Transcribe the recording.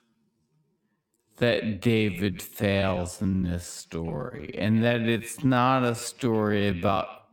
that David fails in this story and that it's not a story about